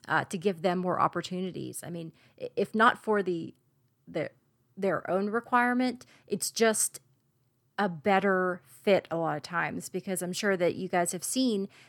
uh, to give them more opportunities. I mean, if not for the the their own requirement, it's just. A better fit a lot of times because I'm sure that you guys have seen